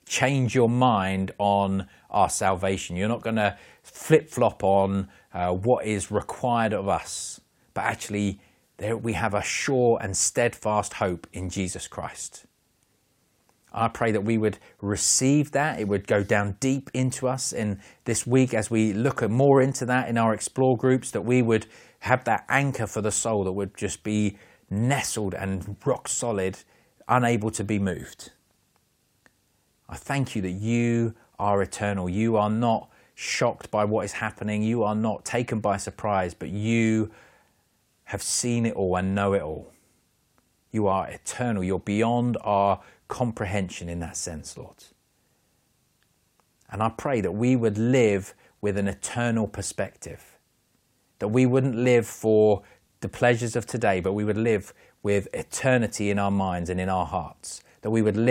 change your mind on our salvation. You're not going to flip flop on uh, what is required of us, but actually, there we have a sure and steadfast hope in Jesus Christ. I pray that we would receive that. It would go down deep into us in this week as we look at more into that in our explore groups, that we would have that anchor for the soul that would just be nestled and rock solid, unable to be moved. I thank you that you are eternal. you are not shocked by what is happening. you are not taken by surprise. but you have seen it all and know it all. you are eternal. you're beyond our comprehension in that sense, lord. and i pray that we would live with an eternal perspective. that we wouldn't live for the pleasures of today, but we would live with eternity in our minds and in our hearts. that we would